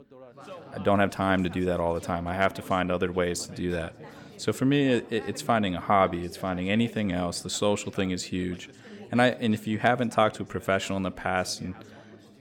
I don't have time to do that all the time. I have to find other ways to do that. So for me, it, it's finding a hobby. It's finding anything else. The social thing is huge, and I and if you haven't talked to a professional in the past, and